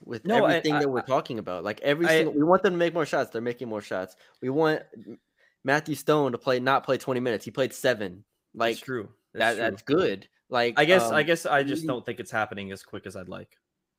with no, everything I, that I, we're I, talking about. Like every, I, single, I, we want them to make more shots. They're making more shots. We want Matthew Stone to play, not play twenty minutes. He played seven. Like that's true. That's that, true, that's good. Like I guess, um, I guess I just we, don't think it's happening as quick as I'd like.